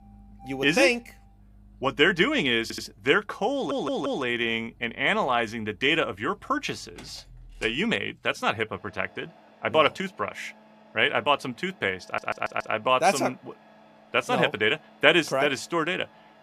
it? you would is think it? what they're doing is they're collating and analyzing the data of your purchases that you made that's not hipaa protected i no. bought a toothbrush right i bought some toothpaste i bought that's some a... that's not no. hipaa data that is Correct. that is store data